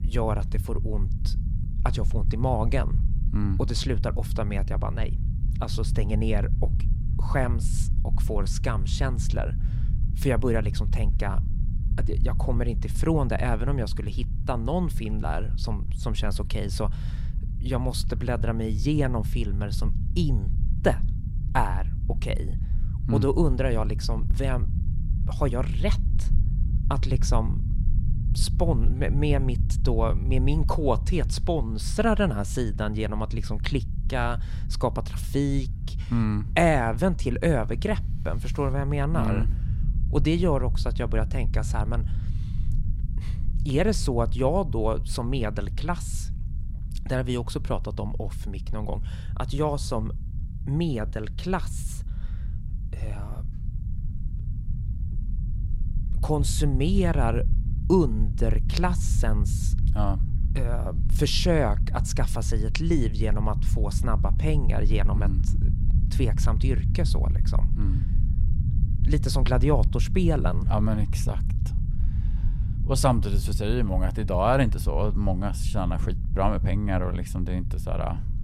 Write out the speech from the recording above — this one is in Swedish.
gör att det får ont, att jag får ont i magen. Mm. Och det slutar ofta med att jag bara nej, alltså stänger ner och skäms och får skamkänslor. För jag börjar liksom tänka att jag kommer inte ifrån det, även om jag skulle hitta någon film där som, som känns okej, okay. så jag måste bläddra mig igenom filmer som inte är okej. Okay. Mm. Och då undrar jag liksom, vem har jag rätt? Att liksom med, mitt då, med min KT sponsra den här sidan genom att liksom klicka, skapa trafik, mm. även till övergreppen. Förstår du vad jag menar? Mm. Och det gör också att jag börjar tänka så här, men är det så att jag då som medelklass, där har vi också pratat om off-mic någon gång, att jag som medelklass eh, konsumerar underklassens ja. försök att skaffa sig ett liv genom att få snabba pengar genom mm. ett tveksamt yrke så liksom. Mm. Lite som gladiatorspelen. Ja men exakt. Och samtidigt så säger många att idag är det inte så. att många tjänar skitbra med pengar och liksom det är inte så här